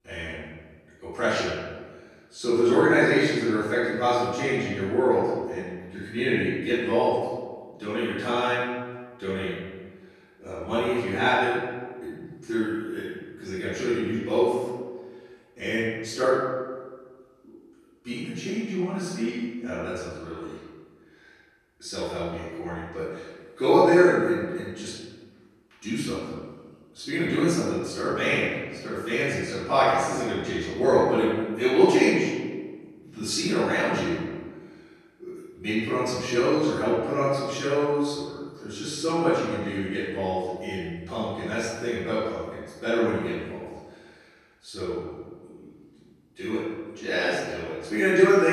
and oppression. So if there's organizations that are affecting positive change in your world and your community, get involved. donate your time, donate uh, money if you have it. because I'm sure they could use both and start being the change you want to see, I don't know that sounds really self helpy and corny, but go out there and, and, and just do something. Speaking of doing something, start a band, start a fanzine, start a podcast. This isn't going to change the world, but it, it will change the scene around you. Maybe put on some shows or help put on some shows, or there's just so much you can do to get involved in punk. And that's the thing about punk. It's better when you get involved. So do it. Just do it. Speaking of doing